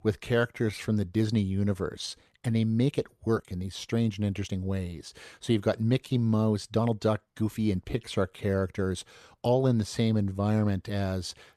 with characters from the Disney universe. And they make it work in these strange and interesting ways. So you've got Mickey Mouse, Donald Duck, Goofy, and Pixar characters all in the same environment as